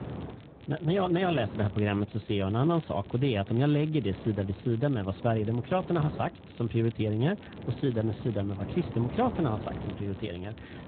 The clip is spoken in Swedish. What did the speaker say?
När jag, när jag läser det här programmet så ser jag en annan sak och det är att om jag lägger det sida vid sida med vad Sverigedemokraterna har sagt som prioriteringar och sida med sida med vad Kristdemokraterna har sagt som prioriteringar.